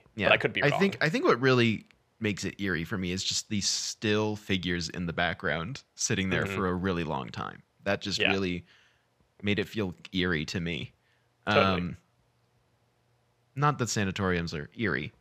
Yeah, but I could be wrong. I think, I think what really makes it eerie for me is just these still figures in the background sitting there mm-hmm. for a really long time. That just yeah. really made it feel eerie to me. Totally. Um, not that sanatoriums are eerie.